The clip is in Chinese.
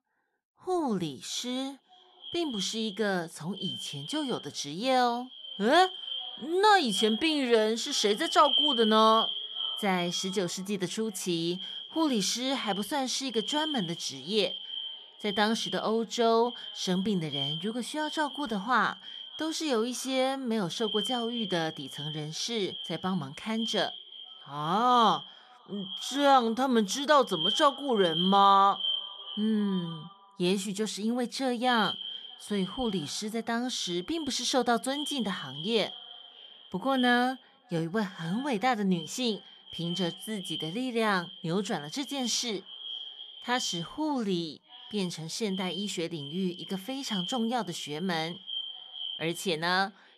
？护理师并不是一个从以前就有的职业哦。诶那以前病人是谁在照顾的呢？在十九世纪的初期，护理师还不算是一个专门的职业。在当时的欧洲，生病的人如果需要照顾的话，都是有一些没有受过教育的底层人士在帮忙看着。啊，这样他们知道怎么照顾人吗？嗯，也许就是因为这样，所以护理师在当时并不是受到尊敬的行业。不过呢，有一位很伟大的女性。凭着自己的力量扭转了这件事，他使护理变成现代医学领域一个非常重要的学门，而且呢